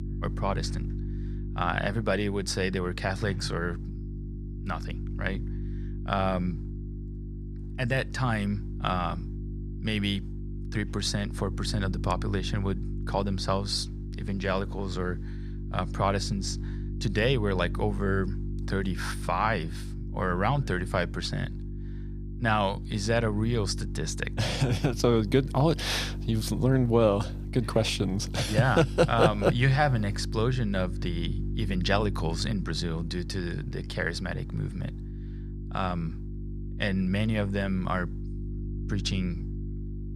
or Protestant. Uh, everybody would say they were Catholics or nothing, right? Um, at that time, um, maybe. 3% 4% of the population would call themselves evangelicals or uh, protestants today we're like over 35 or around 35% now is that a real statistic so it's a good all it, you've learned well good questions yeah um, you have an explosion of the evangelicals in brazil due to the charismatic movement um, and many of them are preaching